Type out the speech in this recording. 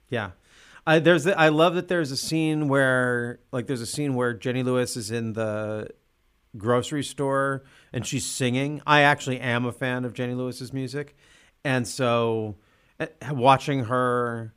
yeah. There's, I love that there's a scene where, like, there's a scene where Jenny Lewis is in the grocery store and she's singing. I actually am a fan of Jenny Lewis's music, and so watching her